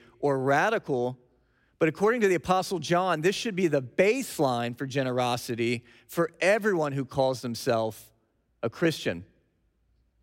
or radical, but according to the Apostle John, this should be the baseline for generosity for everyone who calls themselves a Christian.